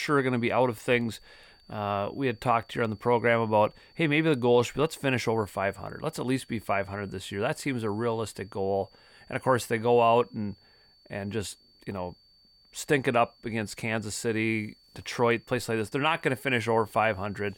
sure going to be out of things uh, we had talked here on the program about hey maybe the goal should be, let's finish over 500 let's at least be 500 this year that seems a realistic goal and of course they go out and and just you know stink it up against Kansas City Detroit place like this they're not going to finish over 500